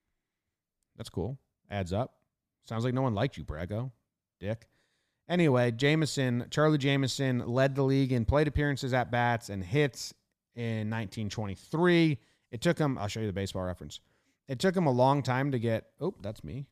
That's cool. Adds up. Sounds like no one liked you, Brago, dick. Anyway, Jameson, Charlie Jameson, led the league in plate appearances at bats and hits in 1923 it took him i'll show you the baseball reference it took him a long time to get oh that's me